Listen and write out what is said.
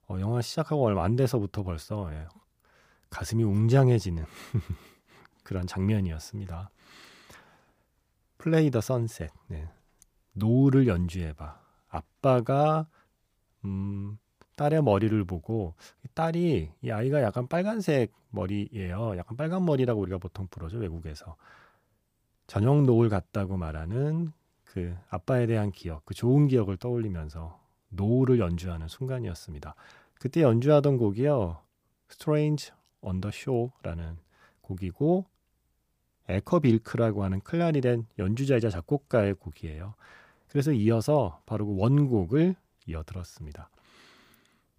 어, 영화 시작하고 얼마 안 돼서부터 벌써 가슴이 웅장해지는 그런 장면이었습니다. 플레이더 선셋. 네. 노을을 연주해봐 아빠가 음, 딸의 머리를 보고 딸이 이 아이가 약간 빨간색 머리예요 약간 빨간 머리라고 우리가 보통 부르죠 외국에서 저녁 노을 같다고 말하는 그 아빠에 대한 기억 그 좋은 기억을 떠올리면서 노을을 연주하는 순간이었습니다 그때 연주하던 곡이요 Strange on the show라는 곡이고 에코빌크라고 하는 클라리된 연주자이자 작곡가의 곡이에요 그래서 이어서 바로 그 원곡을 이어 들었습니다.